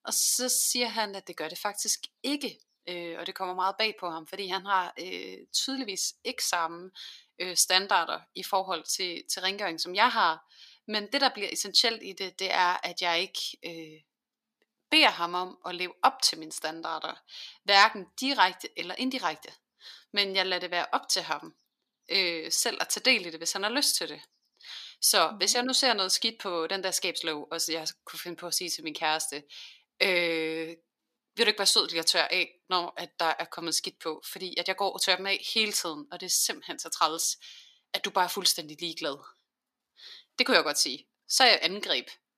Og så siger han, at det gør det faktisk ikke, øh, og det kommer meget bag på ham, fordi han har øh, tydeligvis ikke samme øh, standarder i forhold til, til rengøring, som jeg har. Men det, der bliver essentielt i det, det er, at jeg ikke øh, beder ham om at leve op til mine standarder, hverken direkte eller indirekte. Men jeg lader det være op til ham øh, selv at tage del i det, hvis han har lyst til det. Så hvis jeg nu ser noget skidt på den der skabslov, og jeg kunne finde på at sige til min kæreste, øh, vil det ikke være sødt, at jeg tør af, når at der er kommet skidt på? Fordi at jeg går og tører dem af hele tiden, og det er simpelthen så træls, at du bare er fuldstændig ligeglad det kunne jeg godt sige, så er jeg angreb.